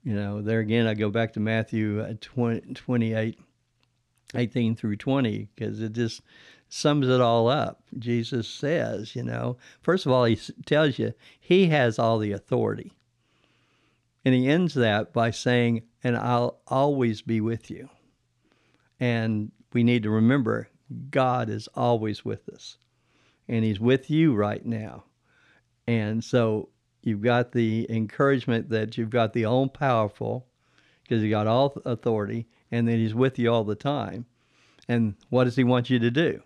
You know, there again, I go back to Matthew 20, 28 18 through 20, because it just sums it all up. Jesus says, you know, first of all, he tells you he has all the authority. And he ends that by saying, and I'll always be with you. And we need to remember God is always with us and He's with you right now. And so you've got the encouragement that you've got the all powerful because you got all authority and that He's with you all the time. And what does He want you to do?